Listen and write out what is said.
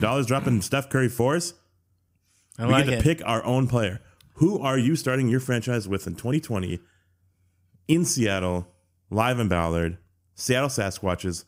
dollars, dropping Steph Curry fours. I like We get it. to pick our own player. Who are you starting your franchise with in 2020? In Seattle, Live in Ballard, Seattle Sasquatches.